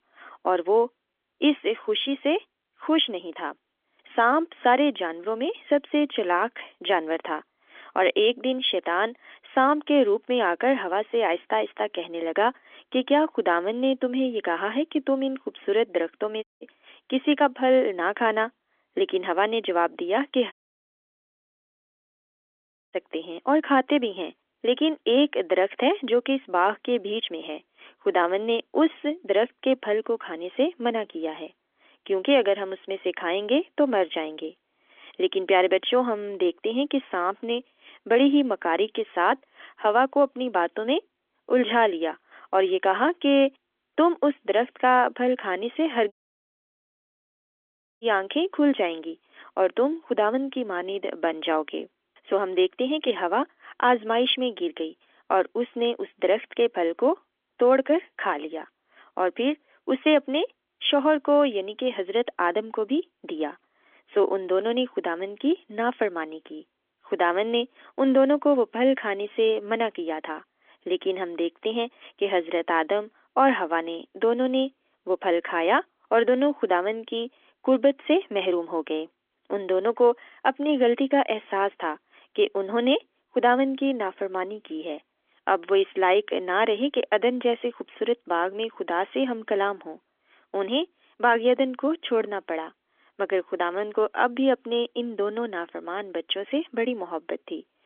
اور وہ اس خوشی سے خوش نہیں تھا سانپ سارے جانوروں میں سب سے چلاک جانور تھا اور ایک دن شیطان سانپ کے روپ میں آ کر ہوا سے آہستہ آہستہ کہنے لگا کہ کیا خداون نے تمہیں یہ کہا ہے کہ تم ان خوبصورت درختوں میں کسی کا پھل نہ کھانا لیکن ہوا نے جواب دیا کہ ہرگز سکتے ہیں اور کھاتے بھی ہیں لیکن ایک درخت ہے جو کہ اس باغ کے بیچ میں ہے خداون نے اس درخت کے پھل کو کھانے سے منع کیا ہے کیونکہ اگر ہم اس میں سے کھائیں گے تو مر جائیں گے لیکن پیارے بچوں ہم دیکھتے ہیں کہ سانپ نے بڑی ہی مکاری کے ساتھ ہوا کو اپنی باتوں میں الجھا لیا اور یہ کہا کہ تم اس درخت کا پھل کھانے سے ہرگز تمہاری آنکھیں کھل جائیں گی اور تم خداون کی مانند بن جاؤ گے سو so, ہم دیکھتے ہیں کہ ہوا آزمائش میں گر گئی اور اس نے اس درخت کے پھل کو توڑ کر کھا لیا اور پھر اسے اپنے شوہر کو یعنی کہ حضرت آدم کو بھی دیا سو so, ان دونوں نے خداون کی نافرمانی کی خداون نے ان دونوں کو وہ پھل کھانے سے منع کیا تھا لیکن ہم دیکھتے ہیں کہ حضرت آدم اور ہوانے دونوں نے وہ پھل کھایا اور دونوں خداون کی قربت سے محروم ہو گئے ان دونوں کو اپنی غلطی کا احساس تھا کہ انہوں نے خداون کی نافرمانی کی ہے اب وہ اس لائق نہ رہے کہ ادن جیسے خوبصورت باغ میں خدا سے ہم کلام ہوں انہیں ادن کو چھوڑنا پڑا مگر خداون کو اب بھی اپنے ان دونوں نافرمان بچوں سے بڑی محبت تھی